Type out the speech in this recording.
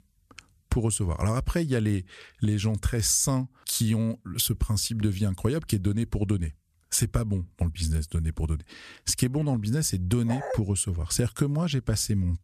pour recevoir. Alors après, il y a les, les gens très sains qui ont ce principe de vie incroyable qui est donner pour donner. C'est pas bon dans le business, donner pour donner. Ce qui est bon dans le business, c'est donner pour recevoir. C'est-à-dire que moi, j'ai passé mon